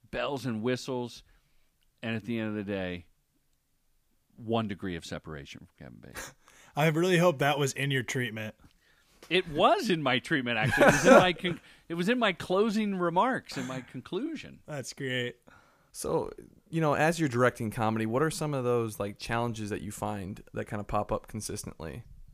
bells and whistles. And at the end of the day, one degree of separation from Kevin Bates. I really hope that was in your treatment it was in my treatment actually it was, in my con- it was in my closing remarks in my conclusion that's great so you know as you're directing comedy what are some of those like challenges that you find that kind of pop up consistently